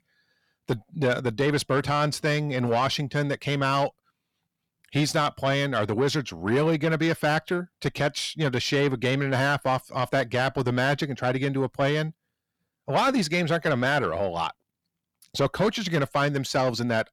The, the the Davis Berton's thing in Washington that came out, he's not playing. Are the Wizards really going to be a factor to catch, you know, to shave a game and a half off, off that gap with the Magic and try to get into a play in? A lot of these games aren't going to matter a whole lot. So coaches are going to find themselves in that